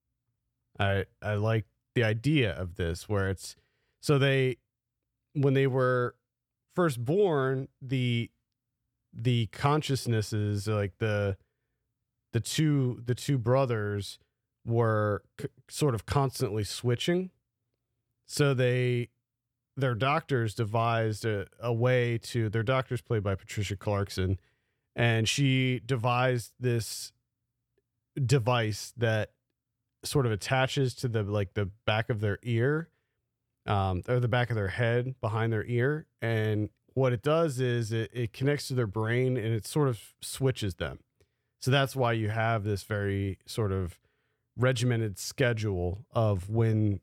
I I like the idea of this where it's so they when they were firstborn the the consciousnesses like the the two the two brothers were c- sort of constantly switching so they their doctors devised a, a way to their doctors played by patricia clarkson and she devised this device that sort of attaches to the like the back of their ear um or the back of their head behind their ear and what it does is it, it connects to their brain and it sort of switches them so that's why you have this very sort of regimented schedule of when